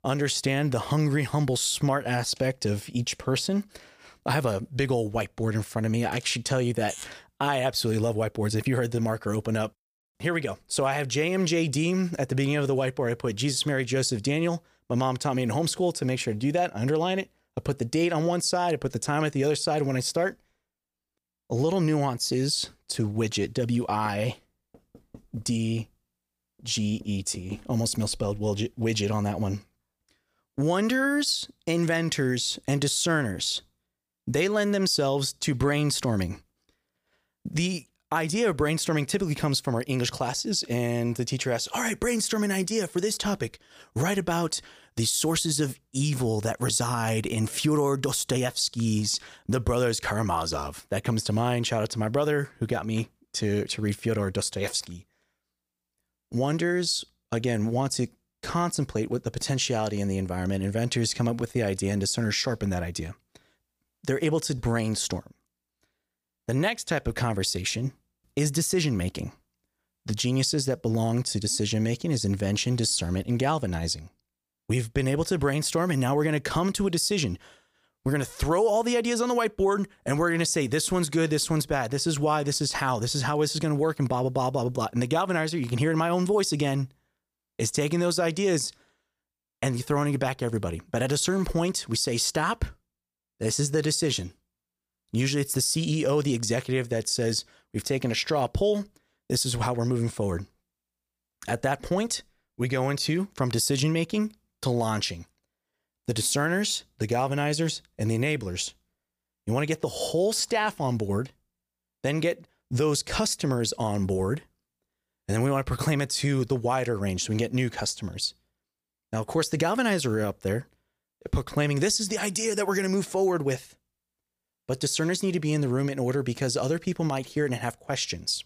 understand the hungry, humble, smart aspect of each person, I have a big old whiteboard in front of me. I should tell you that I absolutely love whiteboards. If you heard the marker open up. Here we go. So I have JMJ JMJD at the beginning of the whiteboard. I put Jesus Mary Joseph Daniel. My mom taught me in homeschool to make sure to do that. I underline it. I put the date on one side. I put the time at the other side. When I start, a little nuances to widget W I D G E T. Almost misspelled widget on that one. Wonders inventors and discerners, they lend themselves to brainstorming. The idea of brainstorming typically comes from our English classes, and the teacher asks, All right, brainstorm an idea for this topic. Write about the sources of evil that reside in Fyodor Dostoevsky's The Brothers Karamazov. That comes to mind. Shout out to my brother who got me to, to read Fyodor Dostoevsky. Wonders, again, want to contemplate what the potentiality in the environment. Inventors come up with the idea and discerners sharpen that idea. They're able to brainstorm. The next type of conversation. Is decision making. The geniuses that belong to decision making is invention, discernment, and galvanizing. We've been able to brainstorm, and now we're gonna come to a decision. We're gonna throw all the ideas on the whiteboard, and we're gonna say, this one's good, this one's bad, this is why, this is how, this is how this is gonna work, and blah, blah, blah, blah, blah, blah. And the galvanizer, you can hear it in my own voice again, is taking those ideas and throwing it back to everybody. But at a certain point, we say, stop, this is the decision. Usually it's the CEO, the executive that says, we've taken a straw poll. This is how we're moving forward. At that point, we go into from decision-making to launching. The discerners, the galvanizers, and the enablers. You want to get the whole staff on board, then get those customers on board, and then we want to proclaim it to the wider range so we can get new customers. Now, of course, the galvanizer are up there proclaiming, this is the idea that we're going to move forward with but discerners need to be in the room in order because other people might hear it and have questions